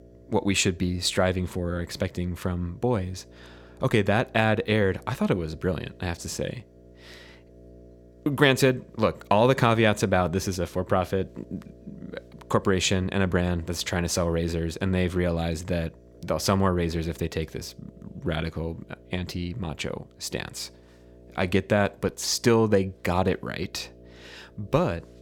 what we should be striving for or expecting from boys okay that ad aired i thought it was brilliant i have to say granted look all the caveats about this is a for-profit corporation and a brand that's trying to sell razors and they've realized that they'll sell more razors if they take this radical anti-macho stance I get that, but still, they got it right. But